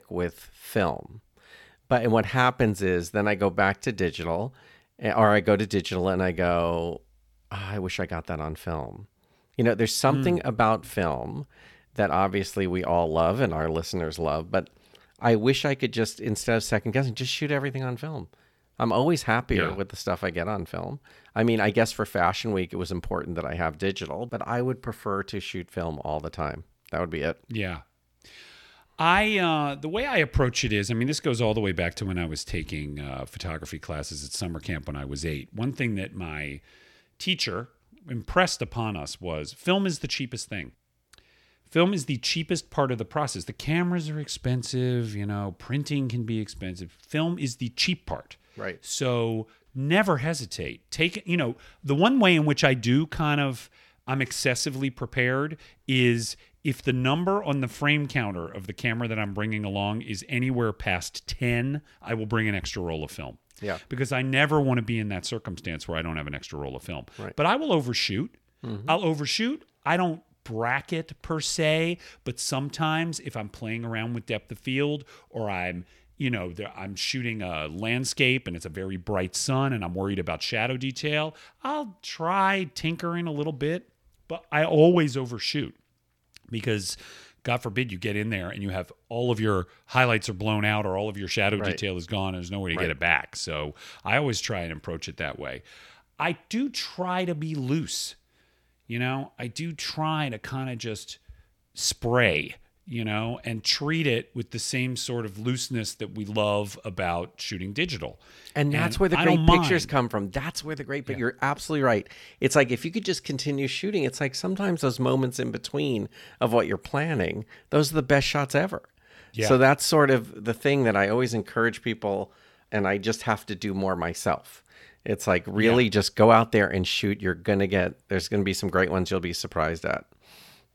with film. But, and what happens is then I go back to digital, or I go to digital and I go, oh, I wish I got that on film. You know, there's something mm. about film that obviously we all love and our listeners love, but I wish I could just, instead of second guessing, just shoot everything on film i'm always happier yeah. with the stuff i get on film. i mean, i guess for fashion week, it was important that i have digital, but i would prefer to shoot film all the time. that would be it. yeah. I, uh, the way i approach it is, i mean, this goes all the way back to when i was taking uh, photography classes at summer camp when i was eight. one thing that my teacher impressed upon us was film is the cheapest thing. film is the cheapest part of the process. the cameras are expensive. you know, printing can be expensive. film is the cheap part. Right. So never hesitate. Take you know the one way in which I do kind of I'm excessively prepared is if the number on the frame counter of the camera that I'm bringing along is anywhere past 10, I will bring an extra roll of film. Yeah. Because I never want to be in that circumstance where I don't have an extra roll of film. Right. But I will overshoot. Mm-hmm. I'll overshoot. I don't bracket per se, but sometimes if I'm playing around with depth of field or I'm you know i'm shooting a landscape and it's a very bright sun and i'm worried about shadow detail i'll try tinkering a little bit but i always overshoot because god forbid you get in there and you have all of your highlights are blown out or all of your shadow right. detail is gone and there's no way to right. get it back so i always try and approach it that way i do try to be loose you know i do try to kind of just spray you know, and treat it with the same sort of looseness that we love about shooting digital. And that's and where the great pictures mind. come from. That's where the great, but pic- yeah. you're absolutely right. It's like if you could just continue shooting, it's like sometimes those moments in between of what you're planning, those are the best shots ever. Yeah. So that's sort of the thing that I always encourage people, and I just have to do more myself. It's like really yeah. just go out there and shoot. You're going to get, there's going to be some great ones you'll be surprised at.